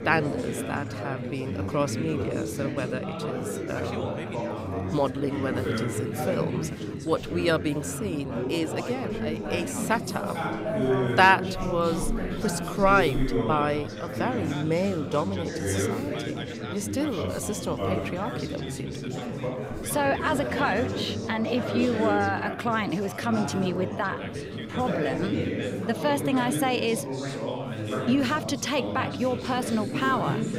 that have been across media? So whether it is. Um, Modeling, whether it is in films, what we are being seen is again a, a setup that was prescribed by a very male dominated society. It is still a system of patriarchy that we seem to be living in. So, as a coach, and if you were a client who was coming to me with that problem, the first thing I say is you have to take back your personal power.